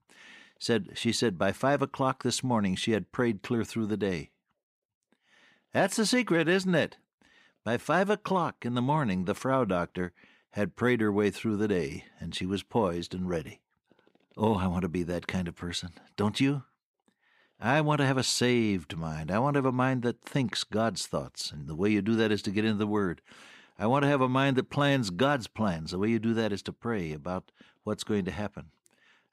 said She said, "By five o'clock this morning, she had prayed clear through the day." That's the secret, isn't it? By five o'clock in the morning, the Frau Doctor had prayed her way through the day and she was poised and ready. Oh, I want to be that kind of person. Don't you? I want to have a saved mind. I want to have a mind that thinks God's thoughts. And the way you do that is to get into the Word. I want to have a mind that plans God's plans. The way you do that is to pray about what's going to happen.